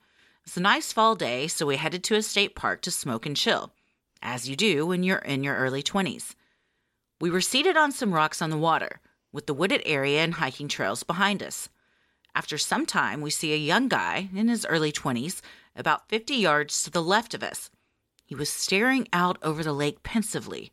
It's a nice fall day, so we headed to a state park to smoke and chill, as you do when you're in your early 20s. We were seated on some rocks on the water. With the wooded area and hiking trails behind us. After some time, we see a young guy in his early 20s about 50 yards to the left of us. He was staring out over the lake pensively.